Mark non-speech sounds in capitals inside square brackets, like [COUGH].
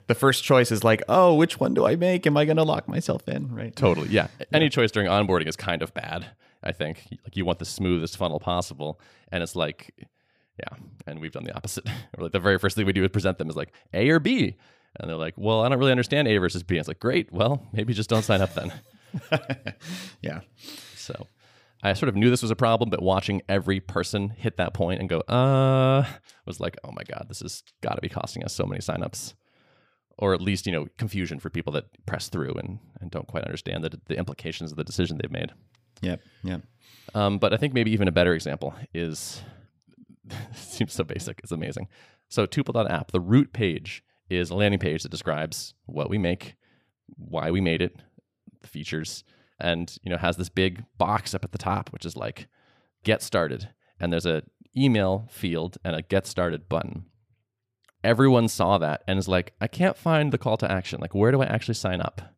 the first choice is like, oh, which one do I make? Am I gonna lock myself in? Right? Totally. Yeah. [LAUGHS] yeah. Any choice during onboarding is kind of bad. I think like you want the smoothest funnel possible, and it's like. Yeah. And we've done the opposite. [LAUGHS] like The very first thing we do is present them as like A or B. And they're like, well, I don't really understand A versus B. And it's like, great. Well, maybe just don't sign up then. [LAUGHS] yeah. So I sort of knew this was a problem, but watching every person hit that point and go, uh, was like, oh my God, this has got to be costing us so many signups. Or at least, you know, confusion for people that press through and, and don't quite understand the, the implications of the decision they've made. Yeah. Yeah. Um, but I think maybe even a better example is. Seems so basic. It's amazing. So tuple.app, the root page is a landing page that describes what we make, why we made it, the features, and you know, has this big box up at the top, which is like get started. And there's a email field and a get started button. Everyone saw that and is like, I can't find the call to action. Like, where do I actually sign up?